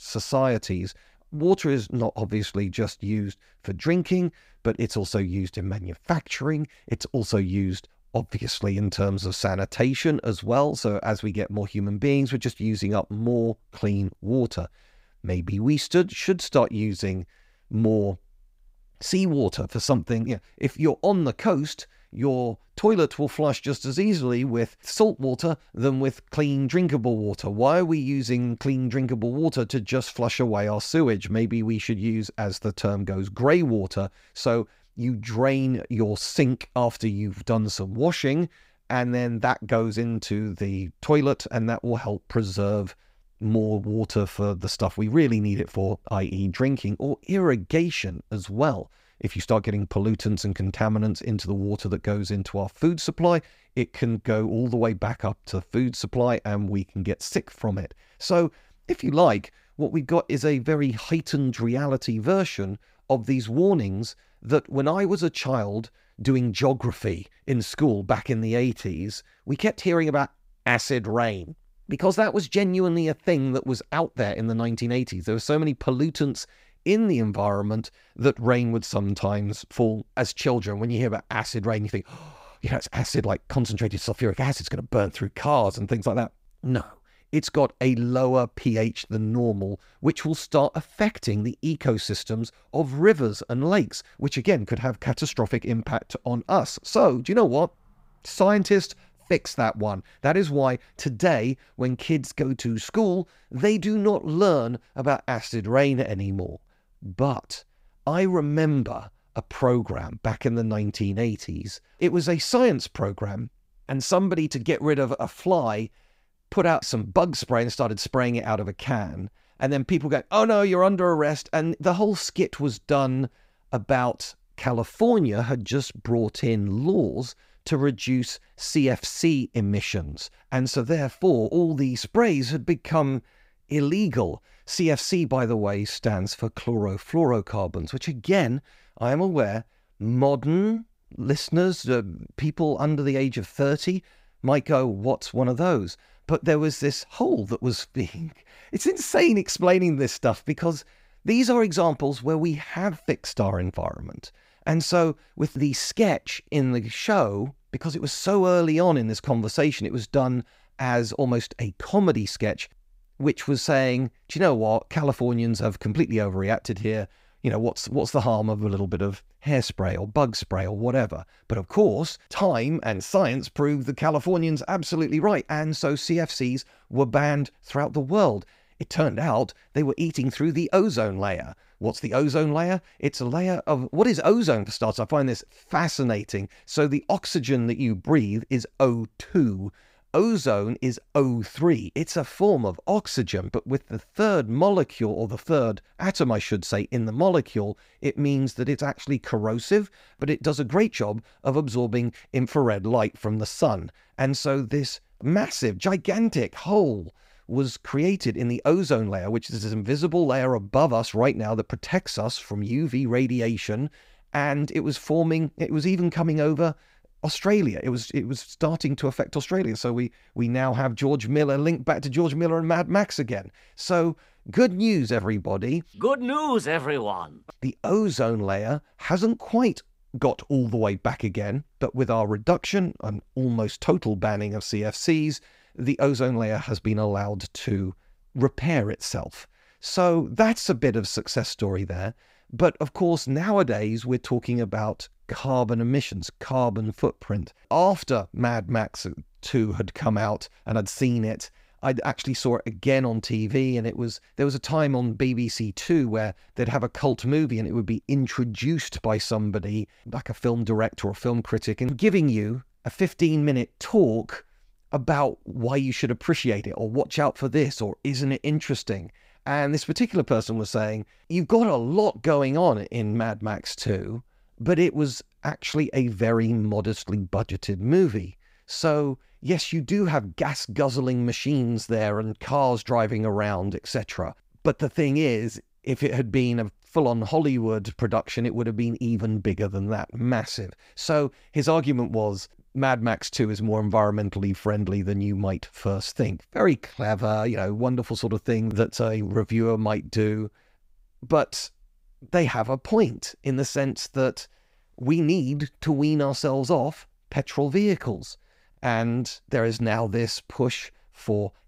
societies water is not obviously just used for drinking but it's also used in manufacturing it's also used obviously in terms of sanitation as well so as we get more human beings we're just using up more clean water maybe we should, should start using more seawater for something yeah if you're on the coast your toilet will flush just as easily with salt water than with clean drinkable water why are we using clean drinkable water to just flush away our sewage maybe we should use as the term goes gray water so you drain your sink after you've done some washing and then that goes into the toilet and that will help preserve more water for the stuff we really need it for, i.e., drinking or irrigation as well. If you start getting pollutants and contaminants into the water that goes into our food supply, it can go all the way back up to food supply and we can get sick from it. So, if you like, what we've got is a very heightened reality version of these warnings that when I was a child doing geography in school back in the 80s, we kept hearing about acid rain. Because that was genuinely a thing that was out there in the 1980s. There were so many pollutants in the environment that rain would sometimes fall as children. When you hear about acid rain, you think, oh, you know, it's acid like concentrated sulfuric acid, it's going to burn through cars and things like that. No, it's got a lower pH than normal, which will start affecting the ecosystems of rivers and lakes, which again could have catastrophic impact on us. So, do you know what? Scientists, Fix that one. That is why today, when kids go to school, they do not learn about acid rain anymore. But I remember a program back in the 1980s. It was a science program, and somebody to get rid of a fly put out some bug spray and started spraying it out of a can. And then people go, Oh no, you're under arrest. And the whole skit was done about California had just brought in laws. To reduce CFC emissions. And so, therefore, all these sprays had become illegal. CFC, by the way, stands for chlorofluorocarbons, which, again, I am aware, modern listeners, uh, people under the age of 30, might go, What's one of those? But there was this hole that was being. It's insane explaining this stuff because these are examples where we have fixed our environment. And so, with the sketch in the show, because it was so early on in this conversation, it was done as almost a comedy sketch, which was saying, Do you know what? Californians have completely overreacted here. You know, what's, what's the harm of a little bit of hairspray or bug spray or whatever? But of course, time and science proved the Californians absolutely right. And so, CFCs were banned throughout the world. It turned out they were eating through the ozone layer. What's the ozone layer? It's a layer of. What is ozone for starters? I find this fascinating. So, the oxygen that you breathe is O2. Ozone is O3. It's a form of oxygen, but with the third molecule, or the third atom, I should say, in the molecule, it means that it's actually corrosive, but it does a great job of absorbing infrared light from the sun. And so, this massive, gigantic hole was created in the ozone layer, which is this invisible layer above us right now that protects us from UV radiation. And it was forming it was even coming over Australia. It was it was starting to affect Australia. So we, we now have George Miller linked back to George Miller and Mad Max again. So good news everybody. Good news everyone the ozone layer hasn't quite got all the way back again, but with our reduction and almost total banning of CFCs, the ozone layer has been allowed to repair itself. So that's a bit of a success story there. But of course, nowadays we're talking about carbon emissions, carbon footprint. After Mad Max Two had come out and'd i seen it, I'd actually saw it again on TV and it was there was a time on BBC two where they'd have a cult movie and it would be introduced by somebody, like a film director or a film critic, and giving you a fifteen minute talk, about why you should appreciate it, or watch out for this, or isn't it interesting? And this particular person was saying, You've got a lot going on in Mad Max 2, but it was actually a very modestly budgeted movie. So, yes, you do have gas guzzling machines there and cars driving around, etc. But the thing is, if it had been a full on Hollywood production, it would have been even bigger than that massive. So, his argument was, Mad Max 2 is more environmentally friendly than you might first think. Very clever, you know, wonderful sort of thing that a reviewer might do. But they have a point in the sense that we need to wean ourselves off petrol vehicles. And there is now this push for